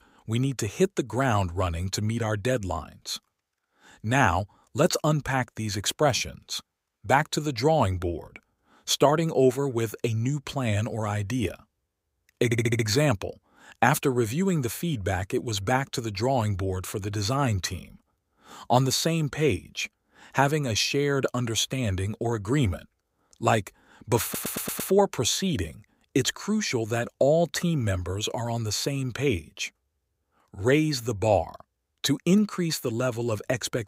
we need to hit the ground running to meet our deadlines. Now, let's unpack these expressions. Back to the drawing board, starting over with a new plan or idea. Example. After reviewing the feedback, it was back to the drawing board for the design team. On the same page, having a shared understanding or agreement. Like, before proceeding, it's crucial that all team members are on the same page. Raise the bar. To increase the level of